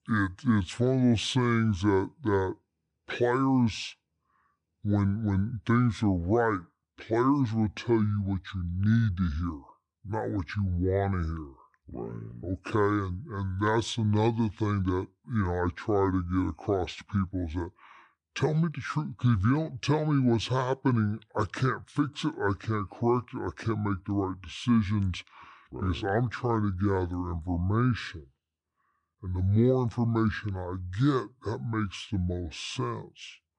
it, it's one of those things that that players when when things are right players will tell you what you need to hear not what you want to hear right okay and, and that's another thing that you know I try to get across to people is that tell me the truth because if you don't tell me what's happening I can't fix it I can't correct it I can't make the right decisions right. because I'm trying to gather information and the more information I get that makes the most sense